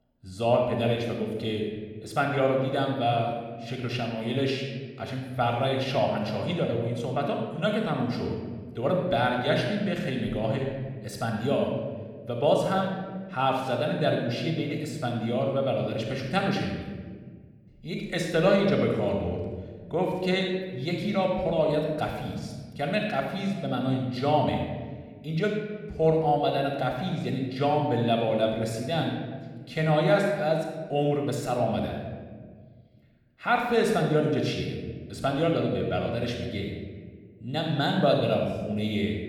زال پدرش و گفت که اسپندیا رو دیدم و شکل و شمایلش قشنگ فرای شاهنشاهی داره و این صحبت ها اونا که تموم شد دوباره برگشتیم به خیمگاه اسپندیار و باز هم حرف زدن درگوشی بین اسپندیار و برادرش پشوتن رو شنیدیم یک اصطلاح اینجا به کار برد گفت که یکی را پراید قفیز کلمه قفیز به معنای جامه اینجا پر آمدن قفیز یعنی جام به لبالب رسیدن کنایه است از عمر به سر آمدن حرف اسپندیار اینجا چیه؟ اسپندیار داره به برادرش میگه نه من باید برم خونه